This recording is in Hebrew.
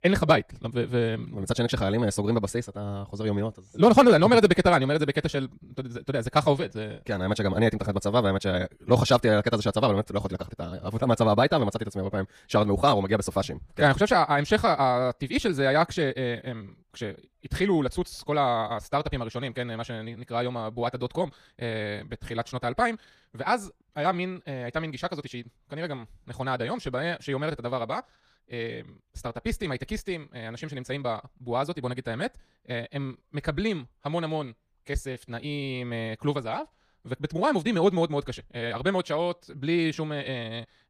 אין לך בית. ו, ו... אבל מצד שני, כשחיילים סוגרים בבסיס, אתה חוזר יומיות. אז... לא, נכון, אני לא, לא, לא אומר את זה בקטע רע, אני אומר את זה בקטע של, אתה, אתה יודע, זה ככה עובד. זה... כן, האמת שגם, אני הייתי מתכנת בצבא, והאמת שלא חשבתי על הקטע הזה של הצבא, אבל באמת לא יכולתי לקחת את העבודה מהצבא הביתה, ומצאתי את עצמי הרבה פעמים שעד מאוחר, הוא מגיע בסופאשים. כן. כן, אני חושב שההמשך הטבעי של זה היה כשהם, כשהתחילו לצוץ כל הסטארט-אפים הראשונים, כן, מה שנקרא היום הבועת הדוט קום, בתחילת שנות האלפיים, ואז מין, הייתה מין גישה כזאת, שהיא כנראה גם נכונה עד היום, שבה, שהיא אומרת את הדבר הבא, סטארט-אפיסטים, הייטקיסטים, אנשים שנמצאים בבועה הזאת, בואו נגיד את האמת, הם מקבלים המון המון כסף, תנאים, כלוב הזהב, ובתמורה הם עובדים מאוד מאוד מאוד קשה. הרבה מאוד שעות בלי שום...